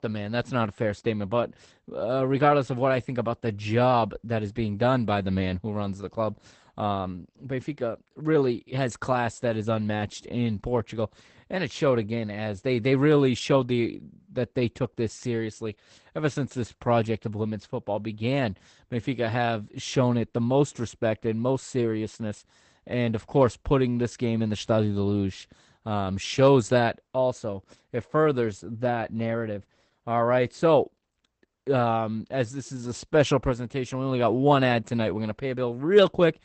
the man. That's not a fair statement. But uh, regardless of what I think about the job that is being done by the man who runs the club, um, Benfica really has class that is unmatched in Portugal, and it showed again as they, they really showed the that they took this seriously. Ever since this project of women's football began, Benfica have shown it the most respect and most seriousness. And of course, putting this game in the Stadio de Luge um, shows that also. It furthers that narrative. All right, so um, as this is a special presentation, we only got one ad tonight. We're going to pay a bill real quick.